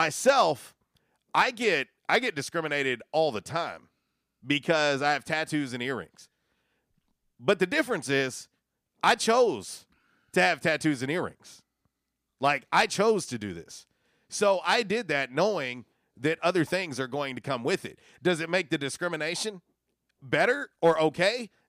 I get I get discriminated all the time because I have tattoos and earrings. But the difference is, I chose to have tattoos and earrings. Like I chose to do this, so I did that knowing that other things are going to come with it does it make the discrimination better or okay